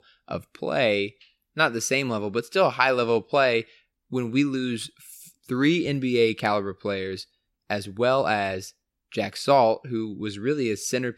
of play, not the same level, but still a high level play when we lose three NBA caliber players as well as Jack Salt, who was really a